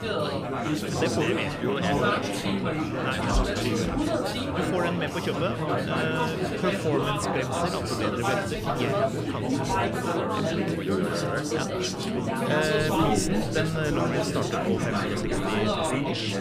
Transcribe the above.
Nei. Nei. Men det, får Men det du... vet du jo. Jeg vil jo aldri ha karbon. Nei, Jeg syns karbon er så harry. Du får den med på kjøpet. Uh, Performance-bremser, altså bedre bremser. De er røde, caliperne er røde. Det er pent. Oi, oi, oi, oi. Prisen, den long-rane starter på 560 000 ish.